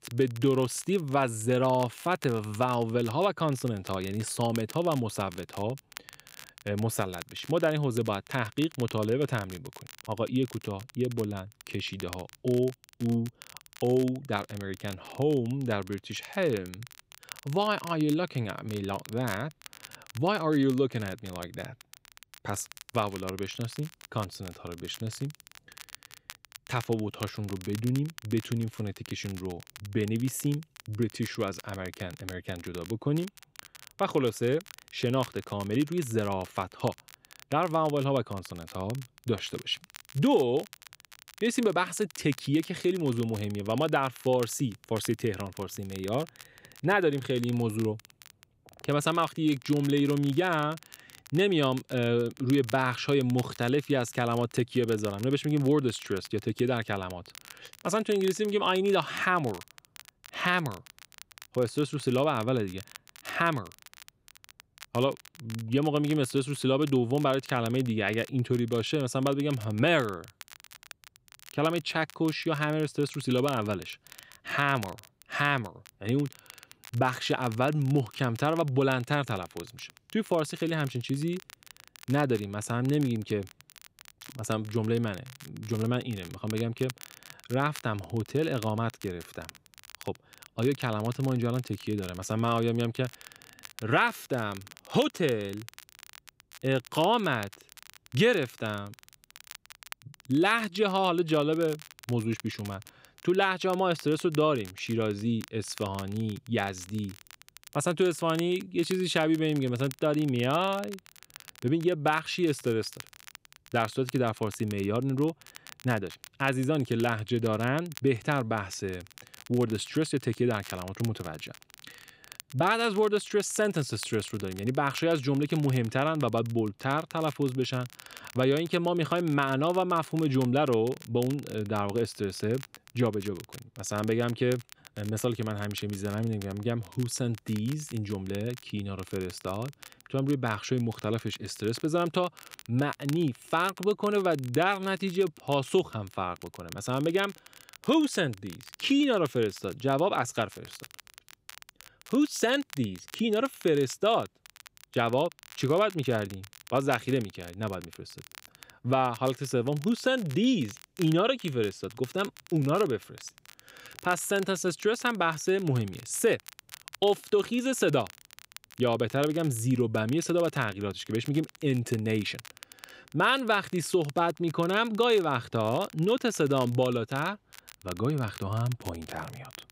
به درستی و ظرافت ها و کانسوننت ها یعنی سامت ها و مصوت مسلط بشیم ما در این حوزه باید تحقیق مطالعه و تمرین بکنیم آقا یه کوتاه یه بلند کشیده ها او او او در امریکن هوم در بریتیش هم Why are you looking at me like that? Why are you looking at me like that? پس رو بشناسیم کانسوننت ها رو بشناسیم تفاوت هاشون رو بدونیم بتونیم فونتیکشون رو بنویسیم بریتیش رو از امریکن امریکن جدا بکنیم و خلاصه شناخت کاملی روی زرافت ها در وانوال ها و کانسونت ها داشته باشیم دو میرسیم به بحث تکیه که خیلی موضوع مهمیه و ما در فارسی فارسی تهران فارسی میار نداریم خیلی این موضوع رو که مثلا وقتی یک جمله ای رو میگم نمیام روی بخش های مختلفی از کلمات تکیه بذارم نه بهش میگیم word stress یا تکیه در کلمات مثلا تو انگلیسی میگیم I need a hammer hammer استرس اوله دیگه hammer حالا یه موقع میگیم استرس رو سیلاب دوم برای کلمه دیگه اگر اینطوری باشه مثلا باید بگم همر کلمه چکش یا همر استرس رو سیلاب اولش همر هامر. یعنی اون بخش اول محکمتر و بلندتر تلفظ میشه توی فارسی خیلی همچین چیزی نداریم مثلا نمیگیم که مثلا جمله منه جمله من اینه میخوام بگم که رفتم هتل اقامت گرفتم خب آیا کلمات ما اینجا الان تکیه داره مثلا من آیا میگم که رفتم هتل اقامت گرفتم لحجه ها حالا جالب موضوعش پیش اومد تو لحجه ها ما استرس رو داریم شیرازی اصفهانی یزدی مثلا تو اصفهانی یه چیزی شبیه به میگه مثلا داری میای ببین یه بخشی استرس داره در صورتی که در فارسی معیار رو نداریم عزیزانی که لحجه دارن بهتر بحث ورد استرس یا تکیه در کلمات رو متوجه بعد از word استرس سنتنس استرس رو داریم یعنی بخشی از جمله که مهمترن و بعد بلتر تلفظ بشن و یا اینکه ما میخوایم معنا و مفهوم جمله رو با اون در واقع استرس جابجا بکنیم مثلا بگم که مثال که من همیشه میزنم اینو میگم میگم هو این جمله کینا اینا رو فرستاد میتونم روی بخشای مختلفش استرس بذارم تا معنی فرق بکنه و در نتیجه پاسخ هم فرق بکنه مثلا بگم هو sent دیز کینا رو فرستاد جواب اصغر فرستاد Who sent these? کی اینا رو فرستاد؟ جواب چیکار باید می‌کردیم؟ باید ذخیره میکردیم نه میفرستد و حالت سوم Who دیز these? اینا رو کی فرستاد؟ گفتم اونا رو بفرستید پس سنتس استرس هم بحث مهمیه. سه افت صدا یا بهتر بگم زیرو بمی صدا و تغییراتش که بهش میگیم انتنیشن من وقتی صحبت می‌کنم گاهی وقتا نوت صدام بالاتر و گاهی وقتا هم پایین‌تر میاد.